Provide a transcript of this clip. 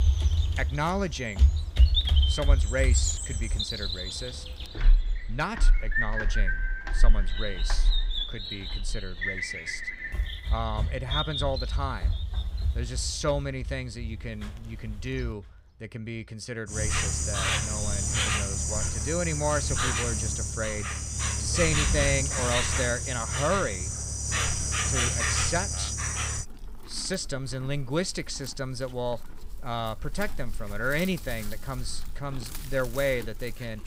acknowledging someone's race could be considered racist not acknowledging someone's race could be considered racist. Um, it happens all the time. There's just so many things that you can you can do that can be considered racist that no one even knows what to do anymore. So people are just afraid to say anything or else they're in a hurry to accept systems and linguistic systems that will, uh, protect them from it, or anything that comes comes their way that they can